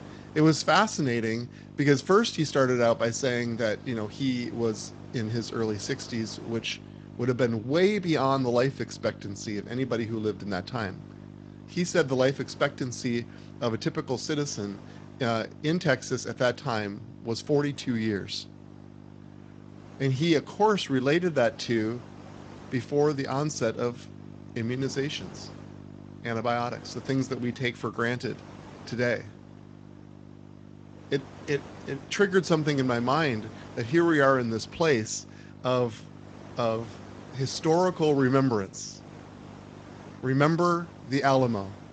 it was fascinating because first he started out by saying that you know he was in his early sixties which would have been way beyond the life expectancy of anybody who lived in that time he said the life expectancy of a typical citizen uh, in texas at that time was 42 years and he of course related that to before the onset of immunizations Antibiotics, the things that we take for granted today. It, it, it triggered something in my mind that here we are in this place of, of historical remembrance. Remember the Alamo